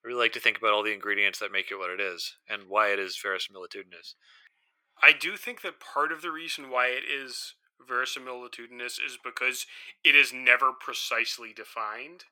I really like to think about all the ingredients that make it what it is and why it is verisimilitudinous. I do think that part of the reason why it is verisimilitudinous is because it is never precisely defined.